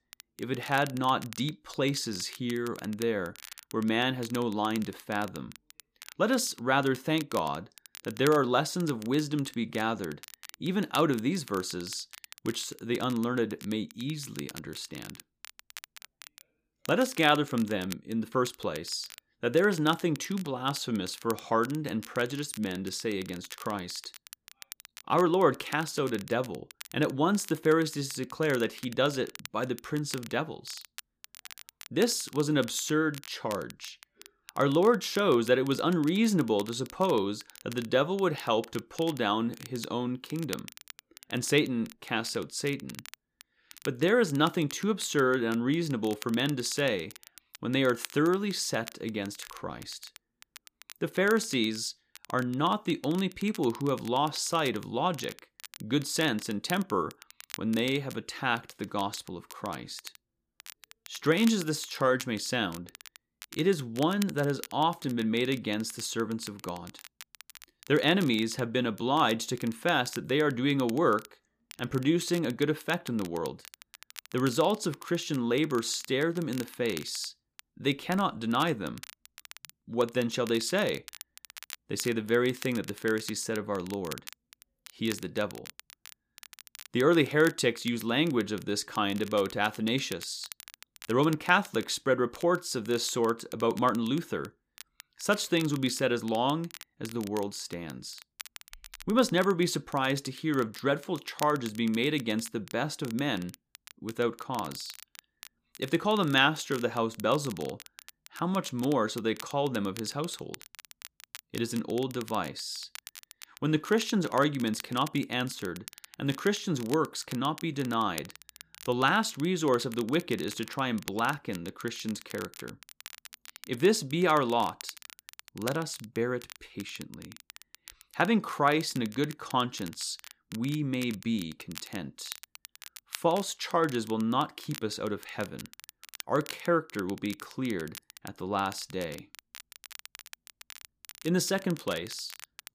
if it had not deep places here and there where man has no line to fathom. Let us rather thank God that there are lessons of wisdom to be gathered, even out of these verses, which the unlearned may easily understand. Let us gather from them, in the first place, that there is nothing too blasphemous for hardened and prejudiced men to say against Christ. Our Lord casts out a devil, and at once the Pharisees declare that he does it by the prince of devils. This was an absurd charge. Our Lord shows that it was unreasonable to suppose that the devil would help to pull down his own kingdom, and Satan casts out Satan. But there is nothing too absurd and unreasonable for men to say when they are thoroughly set against Christ. The Pharisees are not the only people who have lost sight of logic, good sense, and temper when they have attacked the gospel of Christ. Strange as this charge may sound, it is one that has often been made against the servants of God. Their enemies have been obliged to confess that they are doing a work and producing a good effect in the world. The results of Christian labor stare them in the face. They cannot deny them. What then shall they say? They say the very thing that the Pharisees said of our Lord He is the devil. The early heretics used language of this kind about Athanasius. The Roman Catholics spread reports of this sort about Martin Luther. Such things will be said as long as the world stands. We must never be surprised to hear of dreadful charges being made against the best of men. Without cause, if they call the master of the house Belzebub, how much more so they call them of his household? It is an old device. When the Christian's arguments cannot be answered and the Christian's works cannot be denied, the last resource of the wicked is to try and blacken the Christian's character. If this be our lot, let us bear it patiently. Having Christ in a good conscience, we may be content. False charges will not keep us out of heaven. Our character will be cleared at the last day. In the second place,